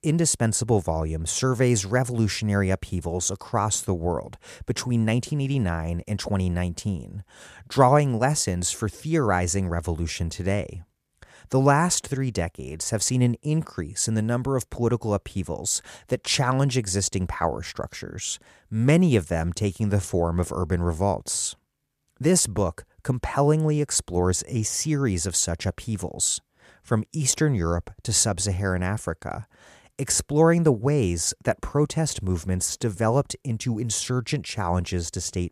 indispensable volume surveys revolutionary upheavals across the world between 1989 and 2019, drawing lessons for theorizing revolution today. The last three decades have seen an increase in the number of political upheavals that challenge existing power structures, many of them taking the form of urban revolts. This book compellingly explores a series of such upheavals. From Eastern Europe to Sub Saharan Africa, exploring the ways that protest movements developed into insurgent challenges to